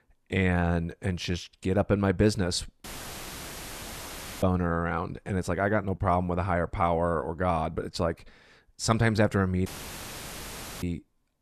and and just get up in my business boner around, and it's like I got no problem with a higher power or God, but it's like sometimes after a meeting,